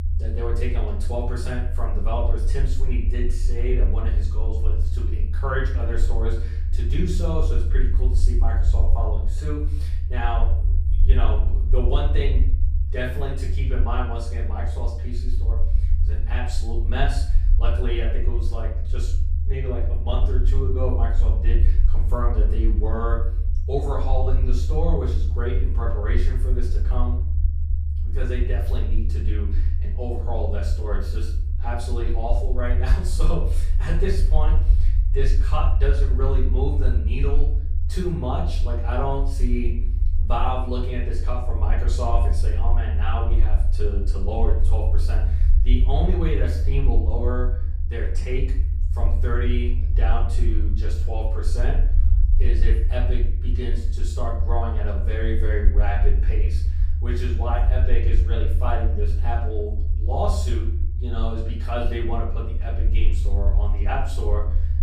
That they were taking only 12% from developers. Tim Sweeney did say that one of his goals was to encourage other stores to do so. So it's pretty cool to see Microsoft following suit. Now, you know, the one thing definitely to keep in mind once again, Microsoft's PC store is an absolute mess. Luckily, I think it was like just maybe like a month or two ago, Microsoft did confirm that they were overhauling the store, which is great in preparation for this to come. Because they definitely need to do an overhaul of that store. It's just absolutely awful right now. So at this point, this cut doesn't really move the needle too much. Like I don't see Valve looking at this cut from Microsoft and say, oh man, now we have to to lower it to 12%. The only way that Steam will lower their take from 30 down to just 12% is if Epic begins to start growing at a very, very rapid pace. Which is why Epic is really fighting this Apple lawsuit. You know, is because they want to put the Epic Game Store on the App Store,